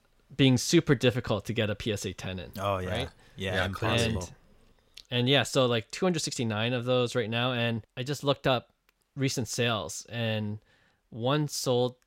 being super difficult to get a PSA 10 in. Oh yeah. Right? Yeah, yeah and, and, and yeah, so like 269 of those right now. And I just looked up Recent sales and one sold